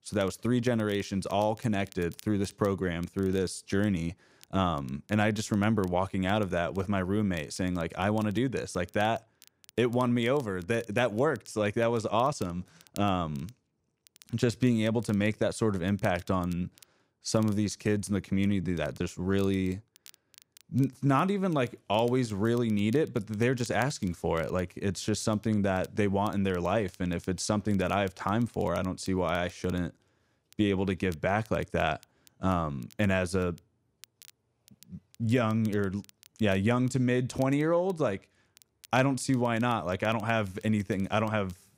so that was three generations all connected through this program through this journey um, and i just remember walking out of that with my roommate saying like i want to do this like that it won me over that that worked like that was awesome um, just being able to make that sort of impact on some of these kids in the community that just really not even like always really need it but they're just asking for it like it's just something that they want in their life and if it's something that I have time for I don't see why I shouldn't be able to give back like that um and as a young or yeah young to mid 20 year old like I don't see why not like I don't have anything I don't have